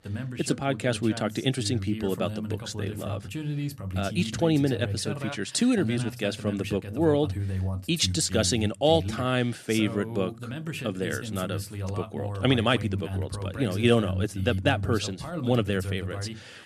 It's a podcast where we talk to interesting people about the books they love. Uh, each 20-minute episode features two interviews with guests from the book world, each discussing an all-time favorite book of theirs not of the book world i mean it might be the book world's but you know you don't know it's the, that person's one of their favorites